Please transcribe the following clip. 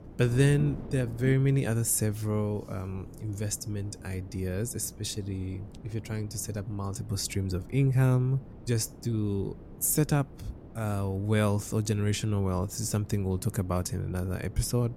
But then there are very many other several um, investment ideas, especially if you're trying to set up multiple streams of income. Just to set up uh wealth or generational wealth this is something we'll talk about in another